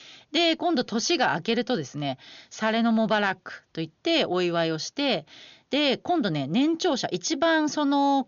で、今度年が明けるとですね、サレノモバラックと言ってお祝いをして、で、今度ね、年長者、一番その